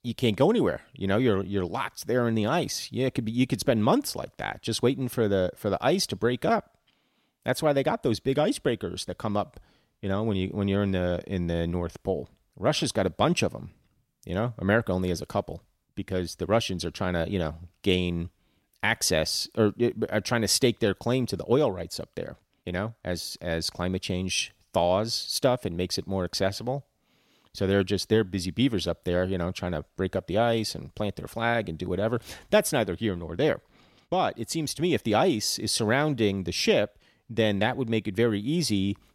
you can't go anywhere. You know, you're, you're locked there in the ice. Yeah, it could be, you could spend months like that just waiting for the, for the ice to break up. That's why they got those big icebreakers that come up, you know, when, you, when you're in the, in the North Pole. Russia's got a bunch of them, you know. America only has a couple. Because the Russians are trying to, you know, gain access or are trying to stake their claim to the oil rights up there, you know, as, as climate change thaws stuff and makes it more accessible. So they're just they're busy beavers up there, you know, trying to break up the ice and plant their flag and do whatever. That's neither here nor there. But it seems to me if the ice is surrounding the ship, then that would make it very easy